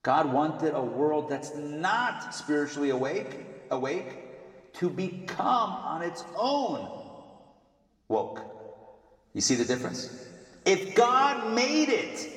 God wanted a world that's not spiritually awake awake to become on its own woke. You see the difference? If God made it.